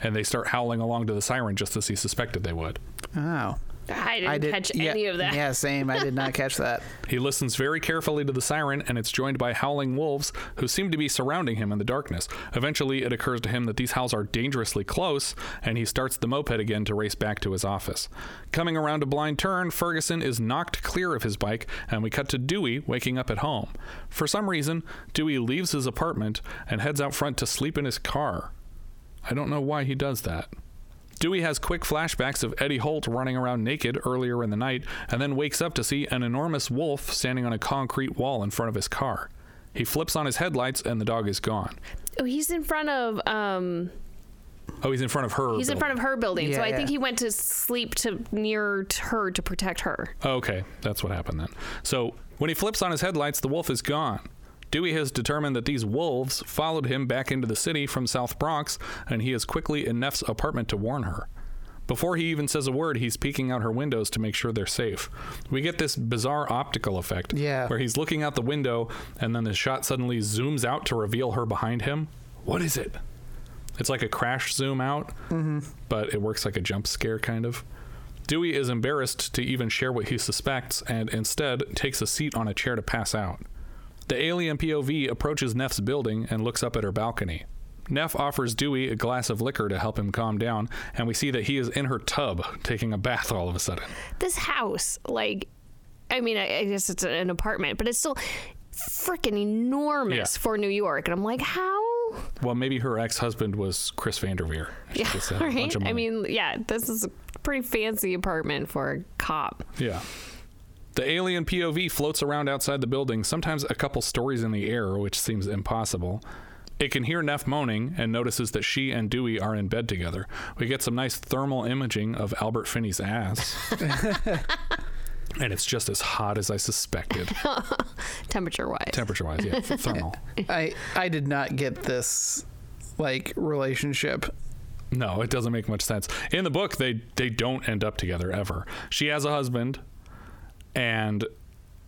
and they start howling along to the siren just as he suspected they would. Oh. I didn't I did, catch yeah, any of that. Yeah, same. I did not catch that. He listens very carefully to the siren and it's joined by howling wolves who seem to be surrounding him in the darkness. Eventually, it occurs to him that these howls are dangerously close and he starts the moped again to race back to his office. Coming around a blind turn, Ferguson is knocked clear of his bike and we cut to Dewey waking up at home. For some reason, Dewey leaves his apartment and heads out front to sleep in his car. I don't know why he does that. Dewey has quick flashbacks of Eddie Holt running around naked earlier in the night and then wakes up to see an enormous wolf standing on a concrete wall in front of his car. He flips on his headlights and the dog is gone. Oh, he's in front of um Oh, he's in front of her. He's building. in front of her building. Yeah, so I yeah. think he went to sleep to near her to protect her. Oh, okay, that's what happened then. So, when he flips on his headlights, the wolf is gone. Dewey has determined that these wolves followed him back into the city from South Bronx, and he is quickly in Neff's apartment to warn her. Before he even says a word, he's peeking out her windows to make sure they're safe. We get this bizarre optical effect yeah. where he's looking out the window, and then the shot suddenly zooms out to reveal her behind him. What is it? It's like a crash zoom out, mm-hmm. but it works like a jump scare, kind of. Dewey is embarrassed to even share what he suspects, and instead takes a seat on a chair to pass out. The alien POV approaches Neff's building and looks up at her balcony. Neff offers Dewey a glass of liquor to help him calm down, and we see that he is in her tub, taking a bath all of a sudden. This house, like, I mean, I guess it's an apartment, but it's still freaking enormous yeah. for New York. And I'm like, how? Well, maybe her ex-husband was Chris Vanderveer. right? I mean, yeah, this is a pretty fancy apartment for a cop. Yeah. The alien POV floats around outside the building, sometimes a couple stories in the air, which seems impossible. It can hear Neff moaning and notices that she and Dewey are in bed together. We get some nice thermal imaging of Albert Finney's ass, and it's just as hot as I suspected, temperature-wise. Temperature-wise, yeah, thermal. I I did not get this, like, relationship. No, it doesn't make much sense. In the book, they they don't end up together ever. She has a husband. And